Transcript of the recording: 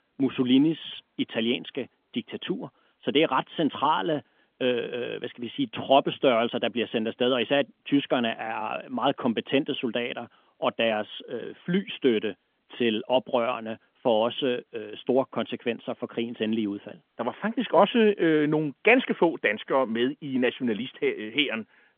Mussolinis italienske diktatur, så det er ret centrale Øh, hvad skal vi sige der bliver sendt der og især at tyskerne er meget kompetente soldater og deres øh, flystøtte til oprørerne får også øh, store konsekvenser for krigens endelige udfald der var faktisk også øh, nogle ganske få danskere med i nationalisthæren